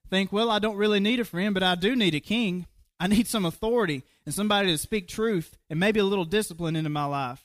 think, well, I don't really need a friend, but I do need a king. I need some authority and somebody to speak truth and maybe a little discipline into my